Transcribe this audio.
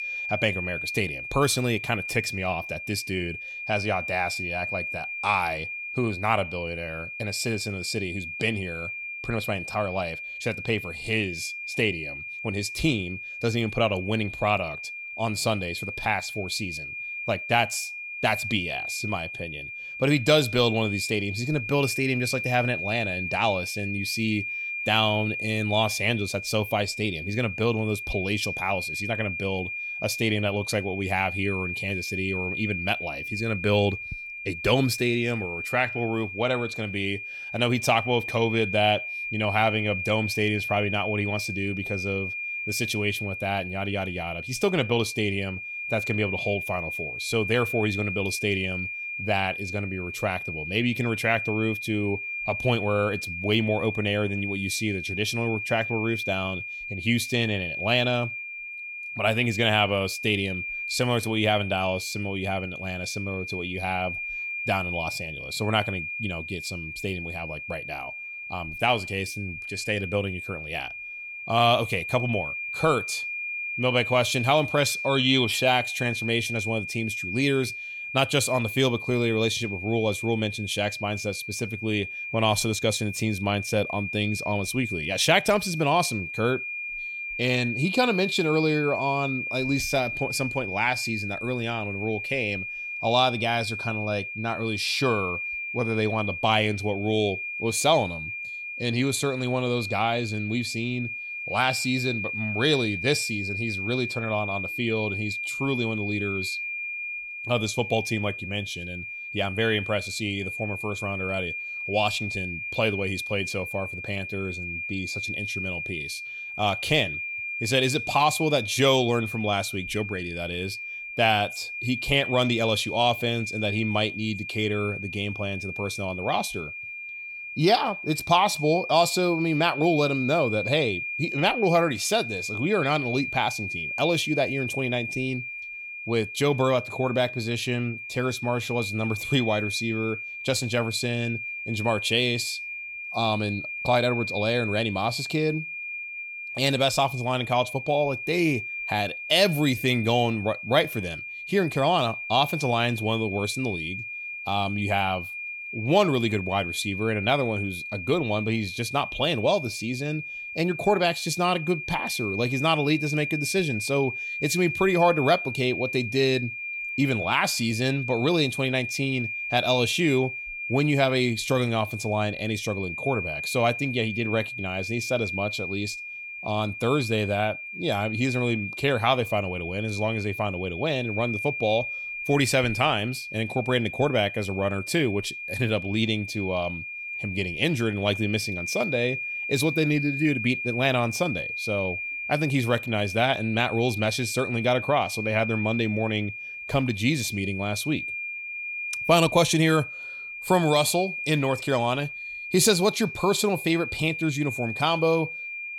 at Bank of America Stadium. Personally, it kind of ticks me off that this dude has the audacity to act like that I, who is not a billionaire and a citizen of the city who's been here pretty much my entire life, should have to pay for his stadium when his team doesn't even put out a winning product on Sundays for the past four seasons like that's that's BS in my opinion. But if he does build one of these stadiums, he's going to build a stadium just like they have in Atlanta and Dallas and you see down in Los Angeles at SoFi Stadium. He's going to build one of those palatial palaces. He's not going to build a stadium that looks like what we have here or in Kansas City or even MetLife. He's going to build a dome stadium or a retractable roof, whatever it's going to be. I know he talked about with COVID that, you know, having a dome stadium is probably not what he wants to do because of the situation with that and yada yada yada. He's still going to build a stadium that's going to be able to hold final four so therefore he's going to build a stadium that is going to be retractable maybe you can retract the roof to a point where it's way more open air than what you see the traditional retractable roofs down in houston and in atlanta but i think he's going to have a stadium similar to what you have in dallas similar to what you have in atlanta similar to what you have down in los angeles so we're not going to you know get some stadium we have like right now um if that was the case then just stay in the building you're currently at uh okay a couple more kurt Millbay question: How impressed are you with Shaq's transformation as one of the team's true leaders, not just on the field, but clearly a relationship with Rule? As Rule mentioned, Shaq's mindset, specifically when also discussing the team's mindset on things almost weekly. Yeah, Shaq Thompson's been awesome, Kurt, and he kind of mentioned earlier on, at least at some point last season, that early on when Rule came, a lot of the guys are kind of like not really sure whether they wanted to buy into what Rule was selling them, and he was certainly one of those guys, and we've seen. Last season, but really this season, he's really turned it on on the field and he's truly one of the leaders of this football team, like you mentioned. And yeah, I'm very impressed to see the former first rounder out of Washington play the way he's played so far for the Panthers and be such an instrumental piece. Uh, Ken, he said, Is it possible that Joe learned from last week, Joe Brady, that is, that he can't run the LSU offense and that he might need to cater the game plan to the personnel on the roster? Yeah, it's possible. Also, I mean, Matt Rule let him know that. Hey, he, Matt Rule had already said this. Like, we are not an elite passing team. LSU that year in 2019, with Joe Burrow at the quarterback position, Terrace Marshall as the number three wide receiver, Justin Jefferson and Jamar Chase, um, and Clyde edwards alaire and Randy Moss's kid, and the best offensive line in college football. Like, they had everything going r- right for them here in Carolina. Offensive line is one of the worst in the league. Um, you have. One really good wide receiver and another one who's a good one, but he's just not playing well this season. And your quarterback's just not a good passer, like he's not elite, doesn't make good decisions. So it's gonna be pretty hard to replicate what they did even last season, but really in 2019 at LSU when you have a struggling offensive line and a struggling quarterback. So I think, yeah, he did recognize and he said as much, at least on Thursday, that yeah, he doesn't really care how they find a way to win as long as they find a way to win and run the football. 47 times and incorporating the quarterback as a runner, too, which ended up leading to um, him getting injured and likely missing on Sunday, is what they needed to do to beat Atlanta on Sunday. So I think he's recognized that. And Matt Rule's message certainly got across. So they had their Monday morning come to Jesus meeting last week. Final question here from Russell in North Carolina. He says, What's your personal favorite Panthers uniform combo?